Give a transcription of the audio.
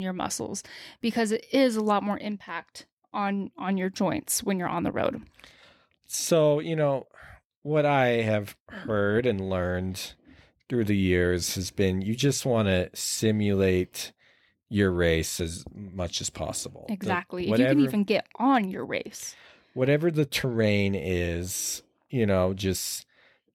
your muscles because it is a lot more impact on on your joints when you're on the road so you know what i have heard and learned through the years has been you just want to simulate your race as much as possible exactly if whatever- you can even get on your race Whatever the terrain is, you know, just